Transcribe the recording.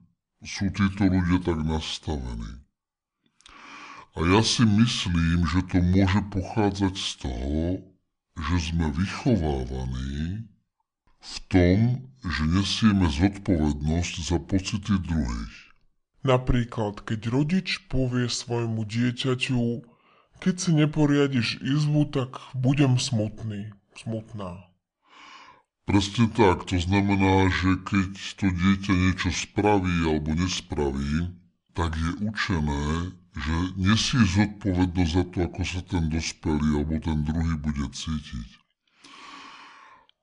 sú títo ľudia tak nastavení. A ja si myslím, že to môže pochádzať z toho, že sme vychovávaní v tom, že nesieme zodpovednosť za pocity druhých. Napríklad, keď rodič povie svojmu dieťaťu, keď si neporiadiš izvu, tak budem smutný, smutná. Presne tak, to znamená, že keď to dieťa niečo spraví alebo nespraví, tak je učené, že nesie zodpovednosť za to, ako sa ten dospelý alebo ten druhý bude cítiť.